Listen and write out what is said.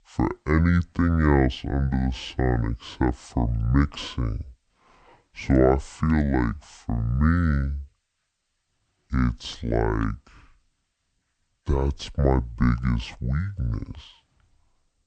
for anything else under the sun except for mixing. So I feel like for me, it's like that's my biggest weakness.